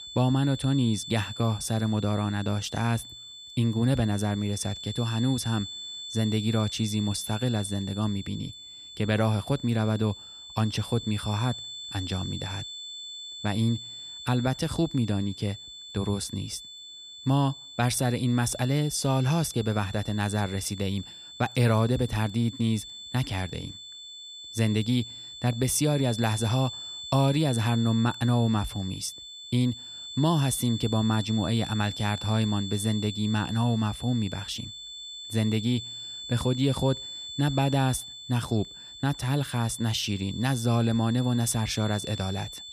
با من و تو نیز گهگاه سر مدارا نداشته است این گونه به نظر می رسد که تو هنوز هم زندگی را چیزی مستقل از زندگان می بینی که به راه خود می رود و آنچه خود می خواهد انجام می دهد. و این البته خوب می دانی که درست نیست ما بر سر این مسئله سال هاست که به وحدت نظر رسیده ایم و اراده به تردید نیز نکرده ایم. زندگی در بسیاری از لحظه ها آری از هر نوع معنا و مفهومی است. این ما هستیم که با مجموعه عملکردهایمان به زندگی معنا و مفهوم می بخشیم. زندگی به خودی خود نه بد است نه خوب نه تلخ است نه شیرین نه ظالمانه و نه سرشار از عدالت.